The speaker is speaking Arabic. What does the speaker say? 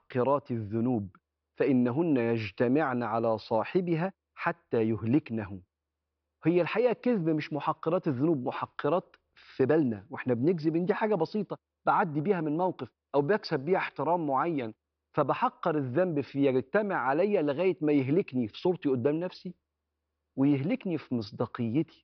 الذنوب فإنهن يجتمعن على صاحبها حتى يهلكنه". هي الحقيقه كذب مش محقرات الذنوب محقرات في بالنا واحنا بنكذب ان دي حاجه بسيطه بعدي بيها من موقف او بيكسب بيها احترام معين فبحقر الذنب في يجتمع عليا لغايه ما يهلكني في صورتي قدام نفسي ويهلكني في مصداقيتي